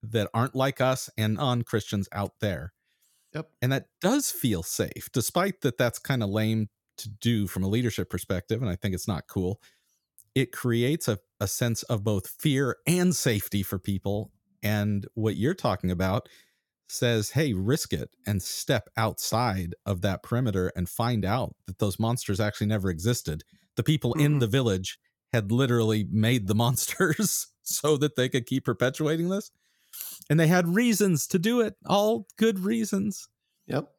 that aren't like us and non Christians out there. And that does feel safe, despite that, that's kind of lame to do from a leadership perspective. And I think it's not cool. It creates a, a sense of both fear and safety for people. And what you're talking about says, hey, risk it and step outside of that perimeter and find out that those monsters actually never existed. The people mm-hmm. in the village had literally made the monsters so that they could keep perpetuating this and they had reasons to do it all good reasons yep